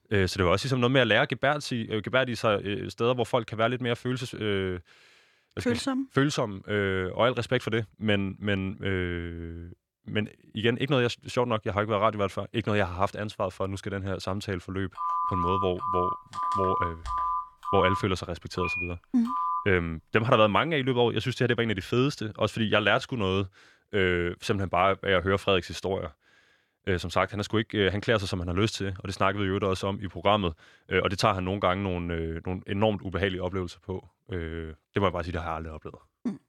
Øh, så det var også ligesom noget med at lære at øh, geberte i sig øh, steder, hvor folk kan være lidt mere følelses... Øh, Følsom. Følsom, øh, og alt respekt for det. Men, men, øh, men, igen, ikke noget, jeg, sjovt nok, jeg har ikke været radiovært ikke noget, jeg har haft ansvar for, at nu skal den her samtale forløb på en måde, hvor, hvor, hvor, øh, hvor alle føler sig respekteret osv. Mm. Øhm, dem har der været mange af i løbet af året. Jeg synes, det her det var en af de fedeste. Også fordi jeg lærte sgu noget, øh, simpelthen bare af at høre Frederiks historier. Øh, som sagt, han, er ikke, øh, han klæder sig, som han har lyst til, og det snakkede vi jo også om i programmet. Øh, og det tager han nogle gange nogle, øh, nogle enormt ubehagelige oplevelser på. Øh, det må jeg bare sige, at jeg har aldrig oplevet.